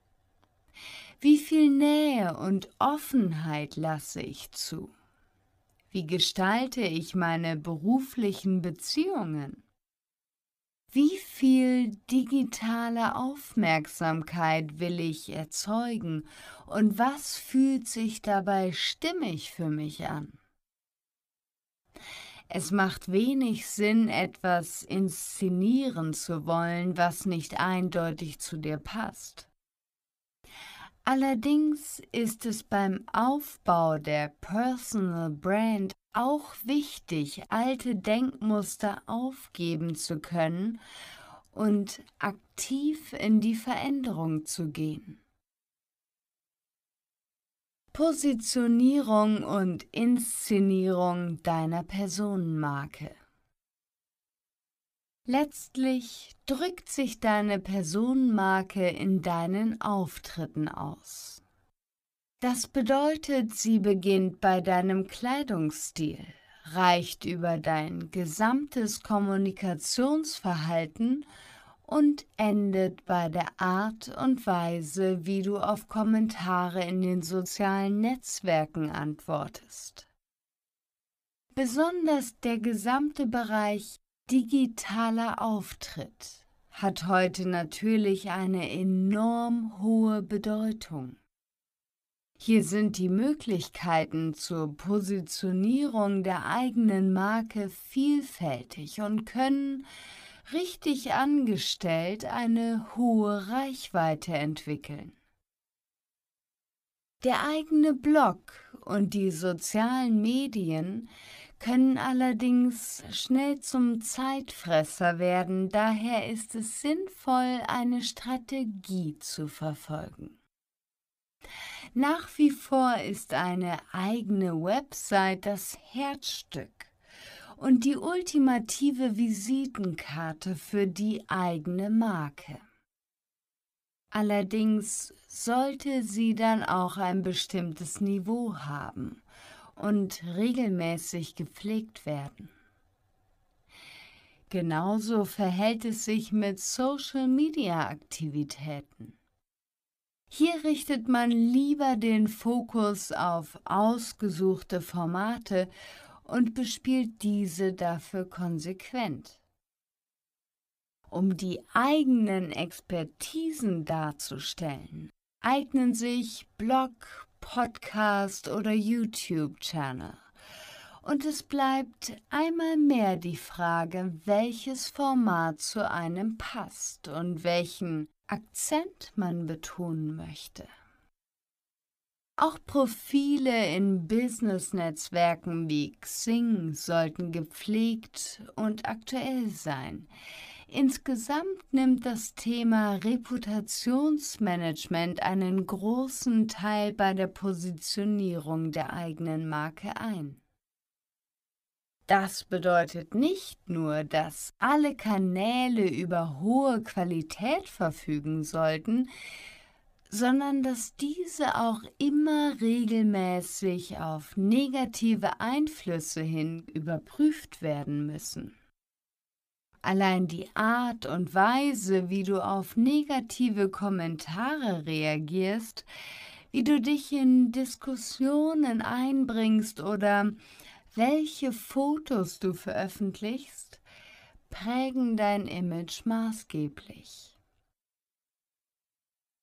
Wie viel Nähe und Offenheit lasse ich zu? Wie gestalte ich meine beruflichen Beziehungen? Wie viel digitale Aufmerksamkeit will ich erzeugen, und was fühlt sich dabei stimmig für mich an? Es macht wenig Sinn, etwas inszenieren zu wollen, was nicht eindeutig zu dir passt. Allerdings ist es beim Aufbau der Personal Brand auch wichtig, alte Denkmuster aufgeben zu können und aktiv in die Veränderung zu gehen. Positionierung und Inszenierung deiner Personenmarke Letztlich drückt sich deine Personenmarke in deinen Auftritten aus. Das bedeutet, sie beginnt bei deinem Kleidungsstil, reicht über dein gesamtes Kommunikationsverhalten und endet bei der Art und Weise, wie du auf Kommentare in den sozialen Netzwerken antwortest. Besonders der gesamte Bereich digitaler Auftritt hat heute natürlich eine enorm hohe Bedeutung. Hier sind die Möglichkeiten zur Positionierung der eigenen Marke vielfältig und können, richtig angestellt, eine hohe Reichweite entwickeln. Der eigene Blog und die sozialen Medien können allerdings schnell zum Zeitfresser werden, daher ist es sinnvoll, eine Strategie zu verfolgen. Nach wie vor ist eine eigene Website das Herzstück und die ultimative Visitenkarte für die eigene Marke. Allerdings sollte sie dann auch ein bestimmtes Niveau haben und regelmäßig gepflegt werden. Genauso verhält es sich mit Social-Media-Aktivitäten. Hier richtet man lieber den Fokus auf ausgesuchte Formate und bespielt diese dafür konsequent. Um die eigenen Expertisen darzustellen, eignen sich Blog, Podcast oder YouTube Channel. Und es bleibt einmal mehr die Frage, welches Format zu einem passt und welchen Akzent man betonen möchte. Auch Profile in Business-Netzwerken wie Xing sollten gepflegt und aktuell sein. Insgesamt nimmt das Thema Reputationsmanagement einen großen Teil bei der Positionierung der eigenen Marke ein. Das bedeutet nicht nur, dass alle Kanäle über hohe Qualität verfügen sollten, sondern dass diese auch immer regelmäßig auf negative Einflüsse hin überprüft werden müssen. Allein die Art und Weise, wie du auf negative Kommentare reagierst, wie du dich in Diskussionen einbringst oder welche Fotos du veröffentlichst, prägen dein Image maßgeblich.